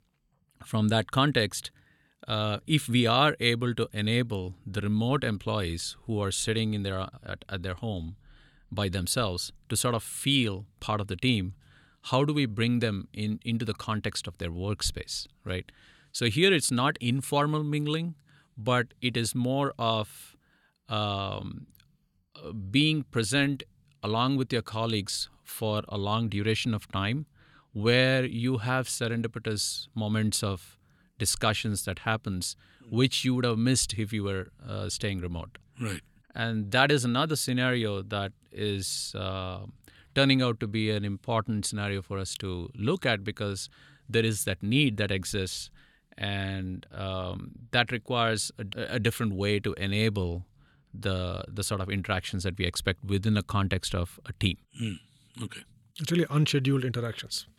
from that context uh, if we are able to enable the remote employees who are sitting in their at, at their home by themselves to sort of feel part of the team how do we bring them in into the context of their workspace, right? So here it's not informal mingling, but it is more of um, being present along with your colleagues for a long duration of time, where you have serendipitous moments of discussions that happens, which you would have missed if you were uh, staying remote. Right, and that is another scenario that is. Uh, Turning out to be an important scenario for us to look at because there is that need that exists and um, that requires a, a different way to enable the the sort of interactions that we expect within the context of a team. Mm. Okay. It's really unscheduled interactions.